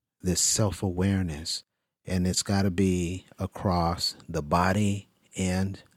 this self awareness and it's got to be across the body and